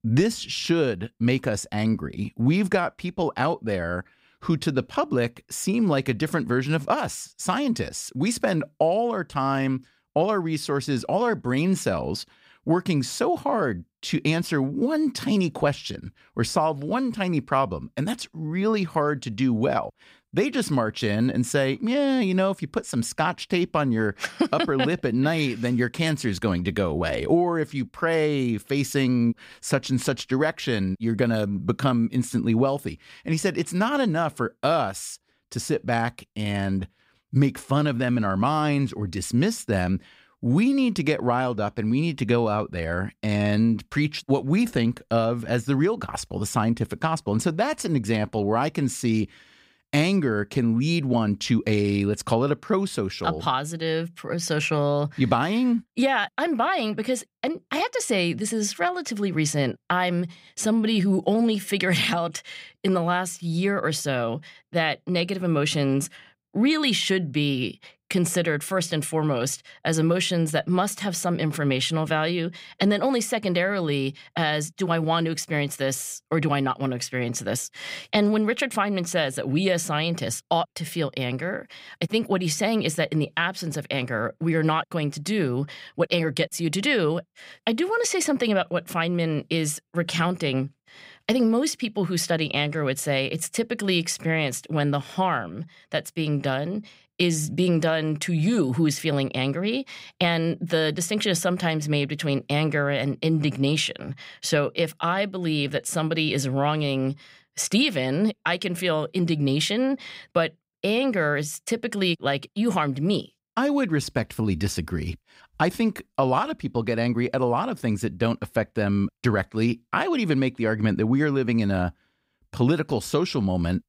This should make us angry. We've got people out there who, to the public, seem like a different version of us scientists. We spend all our time, all our resources, all our brain cells. Working so hard to answer one tiny question or solve one tiny problem. And that's really hard to do well. They just march in and say, Yeah, you know, if you put some scotch tape on your upper lip at night, then your cancer is going to go away. Or if you pray facing such and such direction, you're going to become instantly wealthy. And he said, It's not enough for us to sit back and make fun of them in our minds or dismiss them. We need to get riled up, and we need to go out there and preach what we think of as the real gospel, the scientific gospel. And so that's an example where I can see anger can lead one to a let's call it a pro-social, a positive pro-social. You buying? Yeah, I'm buying because, and I have to say, this is relatively recent. I'm somebody who only figured out in the last year or so that negative emotions really should be considered first and foremost as emotions that must have some informational value and then only secondarily as do i want to experience this or do i not want to experience this and when richard feynman says that we as scientists ought to feel anger i think what he's saying is that in the absence of anger we are not going to do what anger gets you to do i do want to say something about what feynman is recounting I think most people who study anger would say it's typically experienced when the harm that's being done is being done to you who is feeling angry. And the distinction is sometimes made between anger and indignation. So if I believe that somebody is wronging Stephen, I can feel indignation. But anger is typically like you harmed me. I would respectfully disagree. I think a lot of people get angry at a lot of things that don't affect them directly. I would even make the argument that we are living in a political social moment